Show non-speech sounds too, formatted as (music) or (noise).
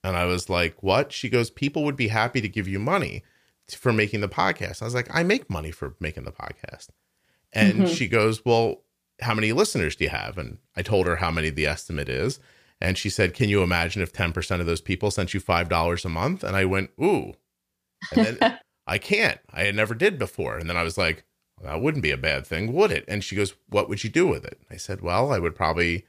and i was like what she goes people would be happy to give you money for making the podcast i was like i make money for making the podcast and mm-hmm. she goes well how many listeners do you have and i told her how many the estimate is and she said can you imagine if 10% of those people sent you $5 a month and i went ooh and then, (laughs) i can't i had never did before and then i was like that wouldn't be a bad thing would it and she goes what would you do with it i said well i would probably